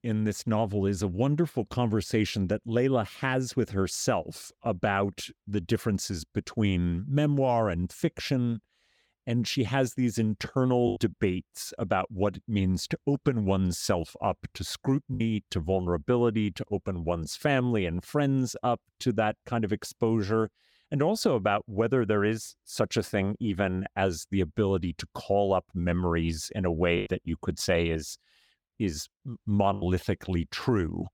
in this novel is a wonderful conversation that Layla has with herself about the differences between memoir and fiction. And she has these internal debates about what it means to open oneself up to scrutiny, to vulnerability, to open one's family and friends up to that kind of exposure. And also about whether there is such a thing, even as the ability to call up memories in a way that you could say is, is monolithically true,